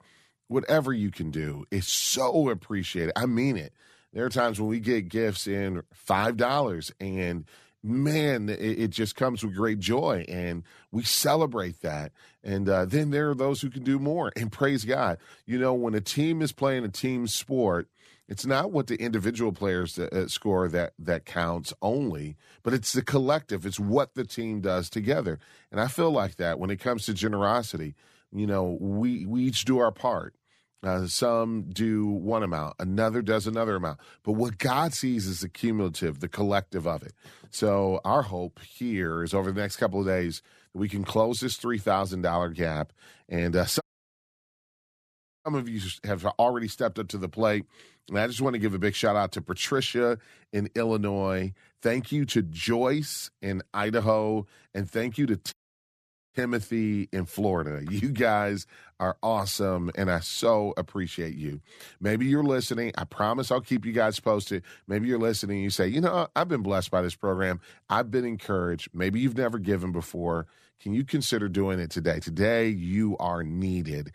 whatever you can do is so appreciated. I mean it. There are times when we get gifts in $5, and man, it, it just comes with great joy. And we celebrate that. And uh, then there are those who can do more. And praise God. You know, when a team is playing a team sport, it's not what the individual players that, uh, score that, that counts only, but it's the collective. It's what the team does together. And I feel like that when it comes to generosity, you know, we, we each do our part. Uh, some do one amount, another does another amount. But what God sees is the cumulative, the collective of it. So our hope here is over the next couple of days. We can close this $3,000 gap. And uh, some of you have already stepped up to the plate. And I just want to give a big shout out to Patricia in Illinois. Thank you to Joyce in Idaho. And thank you to Timothy in Florida. You guys are awesome. And I so appreciate you. Maybe you're listening. I promise I'll keep you guys posted. Maybe you're listening and you say, you know, I've been blessed by this program, I've been encouraged. Maybe you've never given before. Can you consider doing it today? Today, you are needed,